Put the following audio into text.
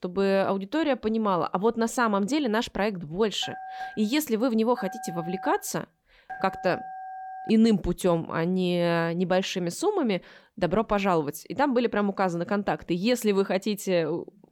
аудитория понимала, а вот на самом деле наш проект больше. И если вы в него хотите вовлекаться, как-то иным путем, а не небольшими суммами, добро пожаловать. И там были прям указаны контакты. Если вы хотите